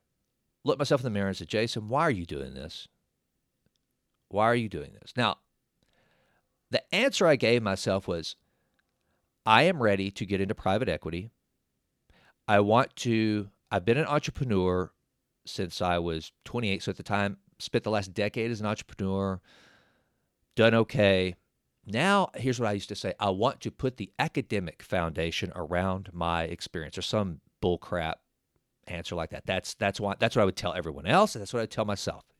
look myself in the mirror and said jason why are you doing this why are you doing this now the answer i gave myself was i am ready to get into private equity i want to i've been an entrepreneur since i was 28 so at the time spent the last decade as an entrepreneur Done okay. Now here's what I used to say. I want to put the academic foundation around my experience or some bull crap answer like that. That's that's why that's what I would tell everyone else. And that's what I tell myself.